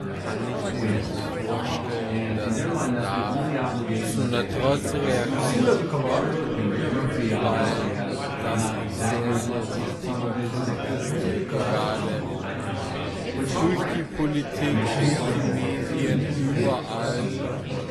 kann ich mir nicht vorstellen, dass es da zu einer Trotzreaktion kommt, äh, weil das ein sehr sehr wichtiger Punkt ist, der gerade durch die Politik, durch die Medien überall